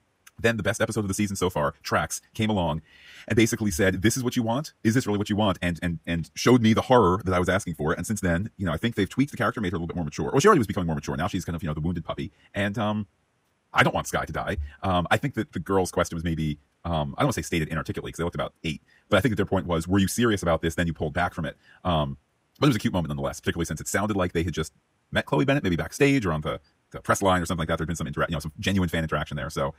then the best episode of the season so far tracks came along and basically said this is what you want is this really what you want? And, and, and showed me the horror that I was asking for. And since then, you know, I think they've tweaked the character, made her a little bit more mature. Well, she already was becoming more mature. Now she's kind of, you know, the wounded puppy. And, um, I don't want sky to die. Um, I think that the girl's question was maybe, um, I don't want to say stated inarticulately cause they looked about eight, but I think that their point was, were you serious about this? Then you pulled back from it. Um, but it was a cute moment nonetheless particularly since it sounded like they had just met chloe bennett maybe backstage or on the, the press line or something like that there had been some intera- you know some genuine fan interaction there so a uh,